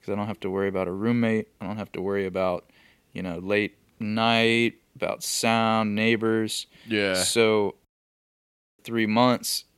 i don't have to worry about a roommate i don't have to worry about you know late night about sound neighbors yeah so three months